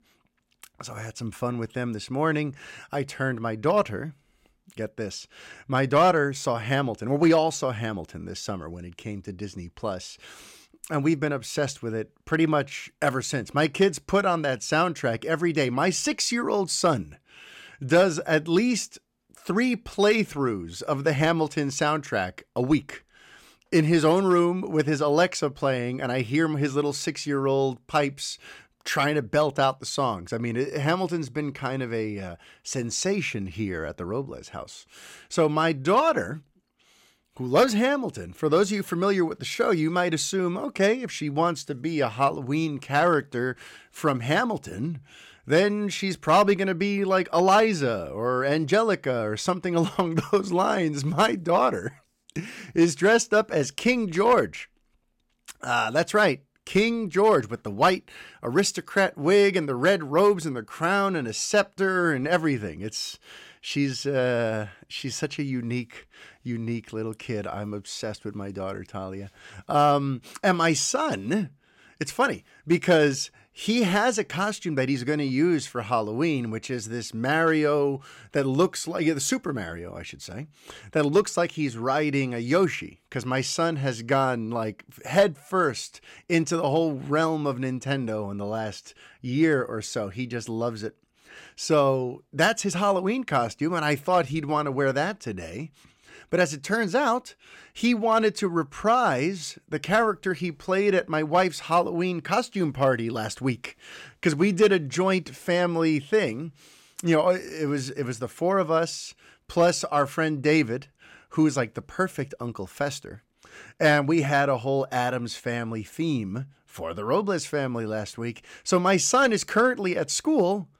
So I had some fun with them this morning. I turned my daughter. Get this. My daughter saw Hamilton. Well, we all saw Hamilton this summer when it came to Disney Plus. And we've been obsessed with it pretty much ever since. My kids put on that soundtrack every day. My six year old son. Does at least three playthroughs of the Hamilton soundtrack a week in his own room with his Alexa playing, and I hear his little six year old pipes trying to belt out the songs. I mean, it, Hamilton's been kind of a uh, sensation here at the Robles house. So, my daughter. Who loves Hamilton? For those of you familiar with the show, you might assume okay, if she wants to be a Halloween character from Hamilton, then she's probably going to be like Eliza or Angelica or something along those lines. My daughter is dressed up as King George. Uh, that's right, King George with the white aristocrat wig and the red robes and the crown and a scepter and everything. It's. She's uh, she's such a unique, unique little kid. I'm obsessed with my daughter Talia, um, and my son. It's funny because he has a costume that he's going to use for Halloween, which is this Mario that looks like yeah, the Super Mario, I should say, that looks like he's riding a Yoshi. Because my son has gone like head first into the whole realm of Nintendo in the last year or so. He just loves it. So that's his Halloween costume, and I thought he'd want to wear that today. But as it turns out, he wanted to reprise the character he played at my wife's Halloween costume party last week because we did a joint family thing. You know, it was, it was the four of us plus our friend David, who is like the perfect Uncle Fester. And we had a whole Adam's family theme for the Robles family last week. So my son is currently at school.